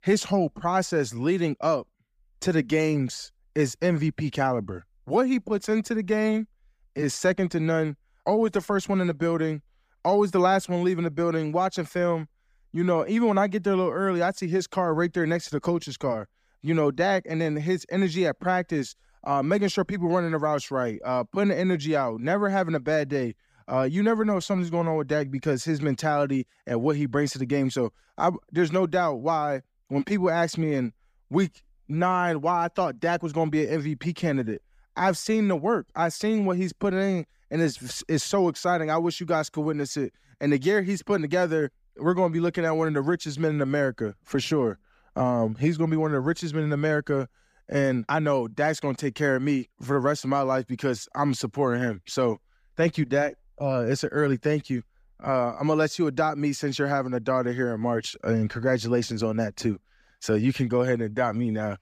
His whole process leading up to the games is MVP caliber. What he puts into the game is second to none, always the first one in the building. Always the last one leaving the building, watching film. You know, even when I get there a little early, I see his car right there next to the coach's car. You know, Dak and then his energy at practice, uh, making sure people running the routes right, uh, putting the energy out, never having a bad day. Uh, you never know if something's going on with Dak because his mentality and what he brings to the game. So I, there's no doubt why, when people ask me in week nine, why I thought Dak was going to be an MVP candidate. I've seen the work. I've seen what he's putting in, and it's, it's so exciting. I wish you guys could witness it. And the gear he's putting together, we're going to be looking at one of the richest men in America, for sure. Um, he's going to be one of the richest men in America, and I know Dak's going to take care of me for the rest of my life because I'm supporting him. So, thank you, Dak. Uh, it's an early thank you. Uh, I'm going to let you adopt me since you're having a daughter here in March, and congratulations on that, too. So, you can go ahead and adopt me now.